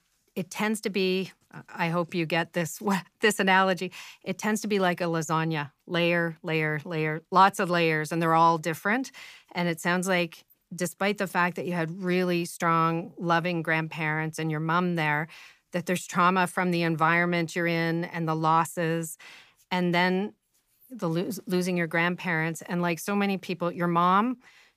it tends to be I hope you get this this analogy. It tends to be like a lasagna, layer, layer, layer. Lots of layers and they're all different and it sounds like despite the fact that you had really strong loving grandparents and your mom there that there's trauma from the environment you're in and the losses and then the lo- losing your grandparents and like so many people your mom